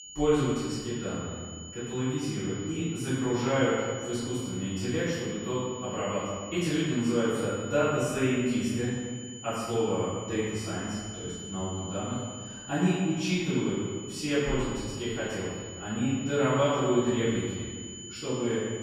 пользовательские данные, каталогизируют и загружают в искусственный интеллект, чтобы тот обрабатывал. Эти люди называются дата-сайентисты от слова data science, то есть наука данных, они учитывают все пользовательские хотелки, они дорабатывают реплики, чтобы